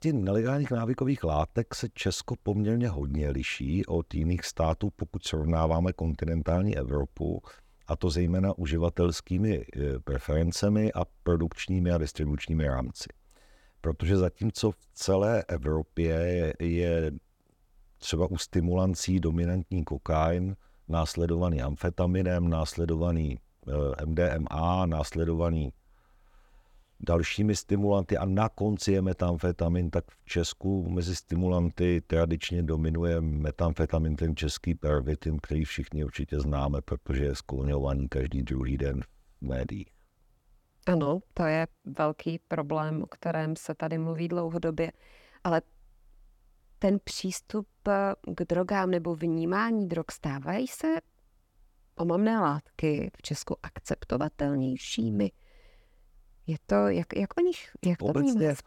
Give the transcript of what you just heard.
nelegálních návykových látek se Česko poměrně hodně liší od jiných států, pokud srovnáváme kontinentální Evropu, a to zejména uživatelskými preferencemi a produkčními a distribučními rámci. Protože zatímco v celé Evropě je třeba u stimulancí dominantní kokain, následovaný amfetaminem, následovaný MDMA, následovaný dalšími stimulanty a na konci je metamfetamin, tak v Česku mezi stimulanty tradičně dominuje metamfetamin, ten český pervitin, který všichni určitě známe, protože je skloňovaný každý druhý den v médií. Ano, to je velký problém, o kterém se tady mluví dlouhodobě, ale ten přístup k drogám nebo vnímání drog stávají se omamné látky v Česku akceptovatelnějšími. Je to, jak, jak oní, jak obecně, to ní